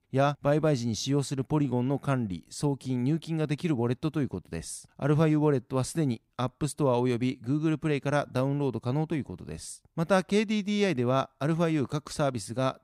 や、売買時に使用するポリゴンの管理、送金、入金ができるウォレットということです。アルファユーウォレットはすでに、アップストアおよび Google Play からダウンロード可能ということです。また KDDI ではアルファ U 各サービスが